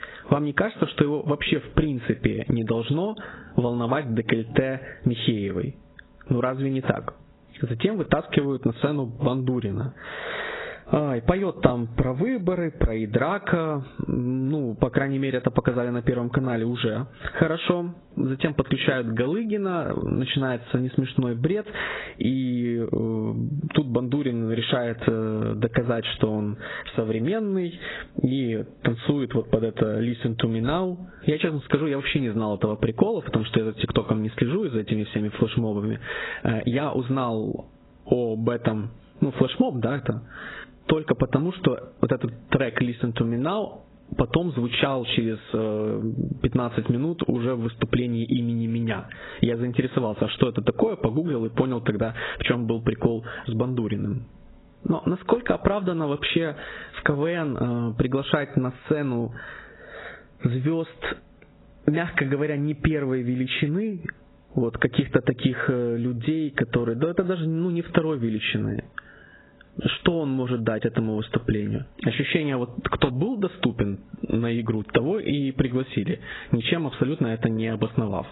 Вам не кажется, что его вообще в принципе не должно волновать декольте Михеевой? Ну разве не так? Затем вытаскивают на сцену Бандурина. И поет там про выборы, про идрака. Ну, по крайней мере, это показали на Первом канале уже хорошо. Затем подключают Галыгина, начинается не смешной бред. И э, тут Бандурин решает э, доказать, что он современный. И танцует вот под это Listen to Me Now. Я, честно скажу, я вообще не знал этого прикола, потому что я за ТикТоком не слежу и за этими всеми флешмобами. Я узнал об этом, ну, флешмоб, да, это только потому, что вот этот трек Listen to Me Now потом звучал через 15 минут уже в выступлении имени меня. Я заинтересовался, что это такое, погуглил и понял тогда, в чем был прикол с Бандуриным. Но насколько оправдано вообще в КВН приглашать на сцену звезд, мягко говоря, не первой величины, вот каких-то таких людей, которые... Да это даже ну, не второй величины. Что он может дать этому выступлению? Ощущение, вот кто был доступен, на игру того и пригласили ничем абсолютно это не обосновав